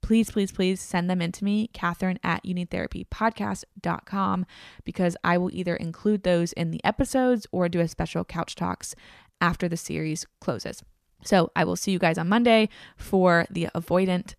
please please please send them in to me catherine at unitherapypodcast.com because i will either include those in the episodes or do a special couch talks after the series closes. So, I will see you guys on Monday for the avoidant